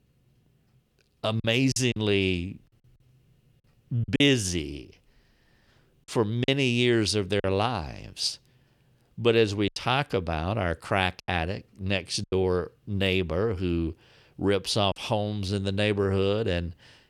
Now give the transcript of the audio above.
amazingly busy for many years of their lives but as we talk about our crack addict next door neighbor who rips off homes in the neighborhood and